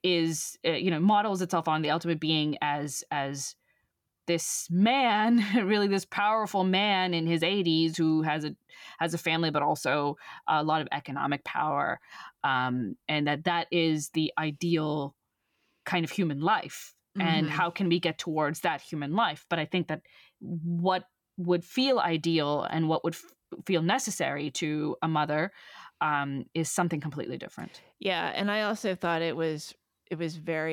is you know models itself on the ultimate being as as. This man, really, this powerful man in his eighties, who has a has a family, but also a lot of economic power, um, and that that is the ideal kind of human life. Mm-hmm. And how can we get towards that human life? But I think that what would feel ideal and what would f- feel necessary to a mother um, is something completely different. Yeah, and I also thought it was it was